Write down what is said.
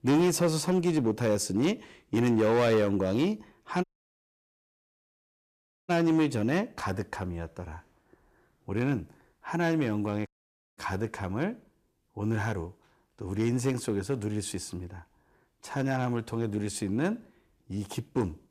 능히 서서 섬기지 못하였으니 이는 여호와의 영광이 하나님의 전에 가득함이었더라. 우리는 하나님의 영광의 가득함을 오늘 하루 또 우리 인생 속에서 누릴 수 있습니다. 찬양함을 통해 누릴 수 있는 이 기쁨,